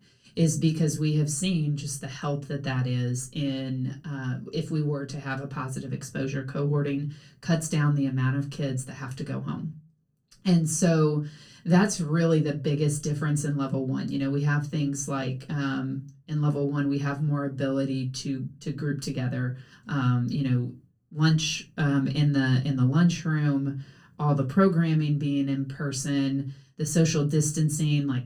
is because we have seen just the help that that is in uh, if we were to have a positive exposure cohorting cuts down the amount of kids that have to go home. And so that's really the biggest difference in level one you know we have things like um, in level one we have more ability to to group together um, you know lunch um, in the in the lunchroom all the programming being in person the social distancing